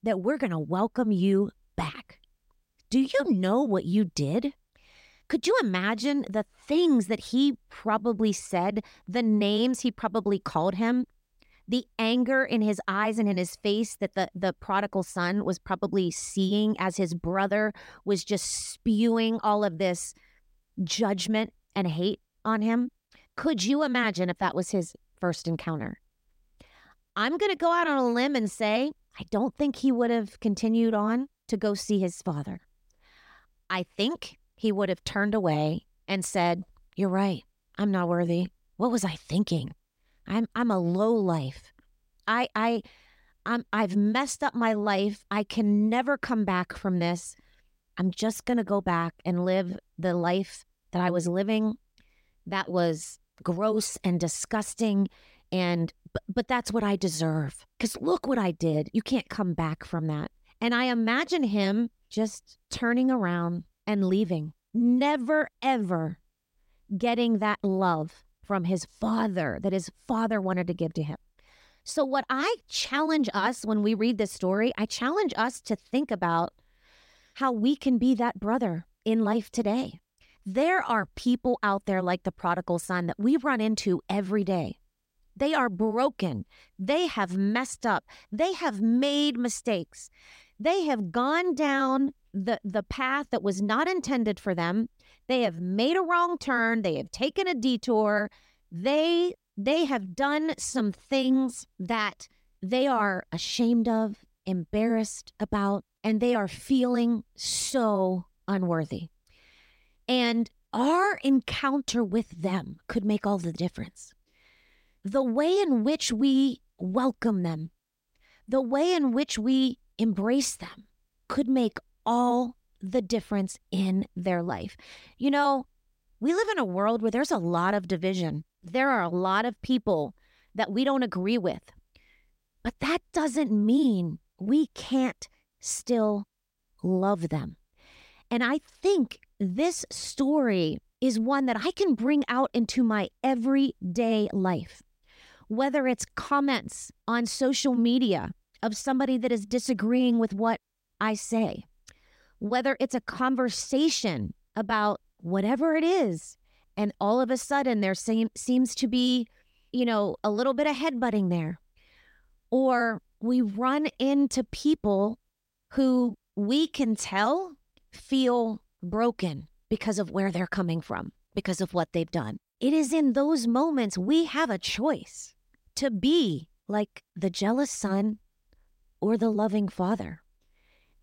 that we're going to welcome you back? Do you know what you did? Could you imagine the things that he probably said, the names he probably called him, the anger in his eyes and in his face that the, the prodigal son was probably seeing as his brother was just spewing all of this judgment and hate on him? Could you imagine if that was his first encounter? I'm going to go out on a limb and say I don't think he would have continued on to go see his father. I think he would have turned away and said, "You're right. I'm not worthy. What was I thinking? I'm I'm a low life. I I I'm, I've messed up my life. I can never come back from this. I'm just going to go back and live the life that I was living. That was." Gross and disgusting, and but, but that's what I deserve because look what I did. You can't come back from that. And I imagine him just turning around and leaving, never ever getting that love from his father that his father wanted to give to him. So, what I challenge us when we read this story, I challenge us to think about how we can be that brother in life today there are people out there like the prodigal son that we run into every day they are broken they have messed up they have made mistakes they have gone down the, the path that was not intended for them they have made a wrong turn they have taken a detour they they have done some things that they are ashamed of embarrassed about and they are feeling so unworthy and our encounter with them could make all the difference. The way in which we welcome them, the way in which we embrace them could make all the difference in their life. You know, we live in a world where there's a lot of division, there are a lot of people that we don't agree with, but that doesn't mean we can't still love them. And I think. This story is one that I can bring out into my everyday life. Whether it's comments on social media of somebody that is disagreeing with what I say. Whether it's a conversation about whatever it is and all of a sudden there seem, seems to be, you know, a little bit of headbutting there. Or we run into people who we can tell feel broken because of where they're coming from, because of what they've done. It is in those moments we have a choice to be like the jealous son or the loving father.